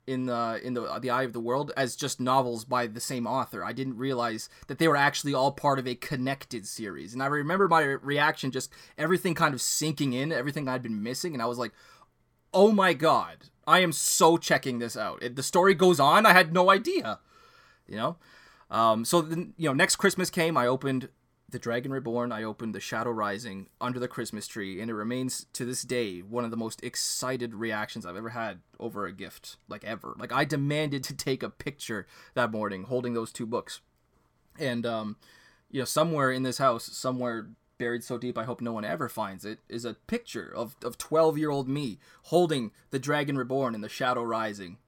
in the in the the eye of the world as just novels by the same author, I didn't realize that they were actually all part of a connected series. And I remember my reaction, just everything kind of sinking in, everything I'd been missing. And I was like, "Oh my god, I am so checking this out." If the story goes on. I had no idea, you know. Um, so then, you know, next Christmas came, I opened. The Dragon Reborn, I opened The Shadow Rising under the Christmas tree, and it remains to this day one of the most excited reactions I've ever had over a gift. Like ever. Like I demanded to take a picture that morning, holding those two books. And um you know, somewhere in this house, somewhere buried so deep I hope no one ever finds it, is a picture of twelve of year old me holding the dragon reborn and the shadow rising,